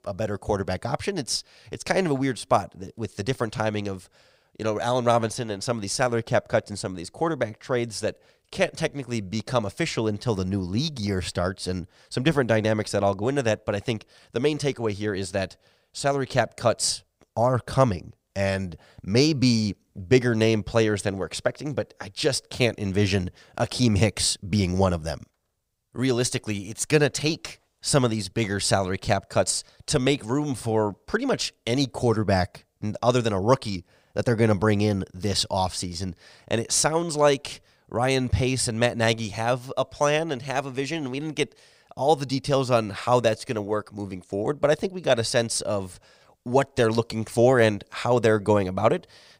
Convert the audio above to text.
a better quarterback option it's it's kind of a weird spot that with the different timing of you know alan robinson and some of these salary cap cuts and some of these quarterback trades that can't technically become official until the new league year starts and some different dynamics that all go into that but i think the main takeaway here is that salary cap cuts are coming and maybe bigger name players than we're expecting, but I just can't envision Akeem Hicks being one of them. Realistically, it's going to take some of these bigger salary cap cuts to make room for pretty much any quarterback other than a rookie that they're going to bring in this offseason. And it sounds like Ryan Pace and Matt Nagy have a plan and have a vision. And We didn't get all the details on how that's going to work moving forward, but I think we got a sense of what they're looking for and how they're going about it